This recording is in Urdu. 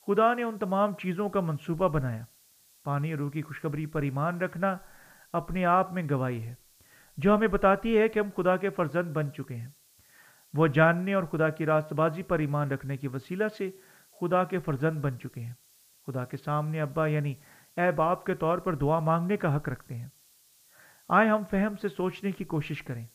خدا نے ان تمام چیزوں کا منصوبہ بنایا پانی اور روح کی خوشخبری پر ایمان رکھنا اپنے آپ میں گواہی ہے جو ہمیں بتاتی ہے کہ ہم خدا کے فرزند بن چکے ہیں وہ جاننے اور خدا کی راست بازی پر ایمان رکھنے کی وسیلہ سے خدا کے فرزند بن چکے ہیں خدا کے سامنے ابا یعنی اے باپ کے طور پر دعا مانگنے کا حق رکھتے ہیں آئے ہم فہم سے سوچنے کی کوشش کریں